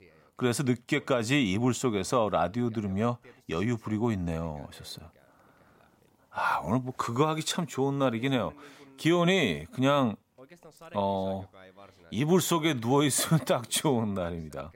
그래서 늦게까지 이불 속에서 라디오 들으며 여유 부리고 있네요 하셨어요 아 오늘 뭐 그거 하기 참 좋은 날이긴 해요 기온이 그냥, 어, 이불 속에 누워있으면 딱 좋은 날입니다.